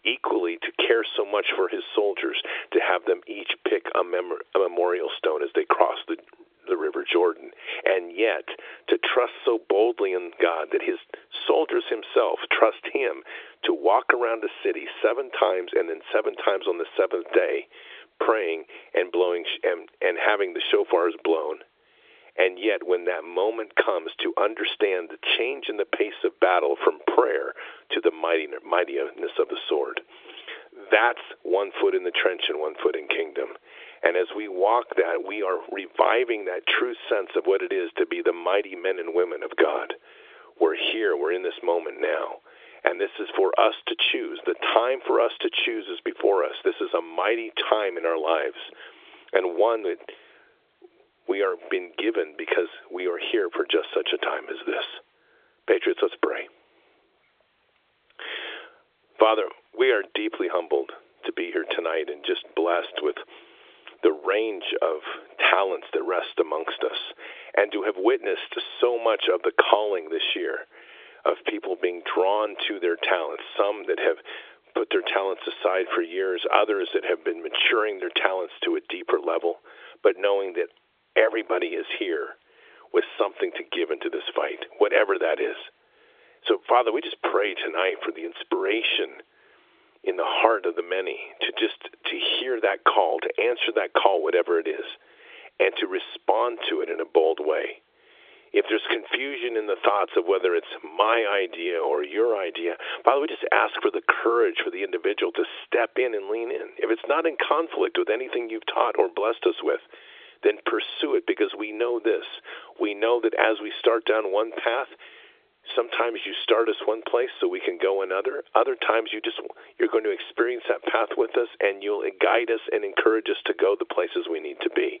equally to care so much for his soldiers to have them each pick a, mem- a memorial stone as they cross the the River Jordan, and yet to trust so boldly in God that his soldiers himself trust him to walk around a city seven times and then seven times on the seventh day praying and blowing sh- and, and having the shofars blown. And yet, when that moment comes to understand the change in the pace of battle from prayer to the mightiness of the sword, that's one foot in the trench and one foot in kingdom. And as we walk that, we are reviving that true sense of what it is to be the mighty men and women of God. We're here. We're in this moment now. And this is for us to choose. The time for us to choose is before us. This is a mighty time in our lives and one that we are being given because we are here for just such a time as this. Patriots, let's pray. Father, we are deeply humbled to be here tonight and just blessed with. The range of talents that rest amongst us, and to have witnessed so much of the calling this year of people being drawn to their talents, some that have put their talents aside for years, others that have been maturing their talents to a deeper level, but knowing that everybody is here with something to give into this fight, whatever that is. So, Father, we just pray tonight for the inspiration in the heart of the many to just to hear that call to answer that call whatever it is and to respond to it in a bold way if there's confusion in the thoughts of whether it's my idea or your idea by the way just ask for the courage for the individual to step in and lean in if it's not in conflict with anything you've taught or blessed us with then pursue it because we know this we know that as we start down one path sometimes you start us one place so we can go another other times you just you're going to experience that path with us and you'll guide us and encourage us to go the places we need to be